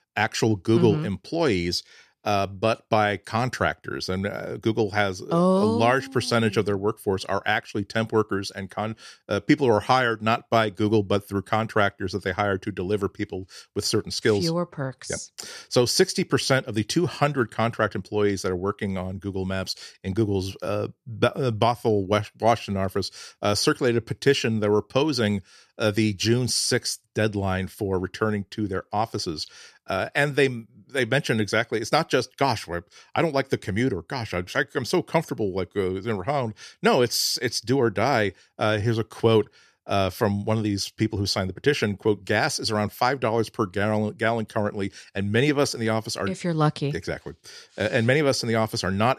actual Google mm-hmm. employees. Uh, but by contractors. And uh, Google has oh. a large percentage of their workforce are actually temp workers and con- uh, people who are hired not by Google, but through contractors that they hire to deliver people with certain skills. Fewer perks. Yeah. So 60% of the 200 contract employees that are working on Google Maps in Google's uh, Bothell, West Washington office uh, circulated a petition that were posing uh, the June 6th deadline for returning to their offices. Uh, and they they mentioned exactly. It's not just, gosh, I don't like the commute, or gosh, I'm so comfortable like around. Uh, no, it's it's do or die. Uh, here's a quote uh, from one of these people who signed the petition: "Quote, gas is around five dollars per gallon, gallon currently, and many of us in the office are if you're lucky, exactly, and many of us in the office are not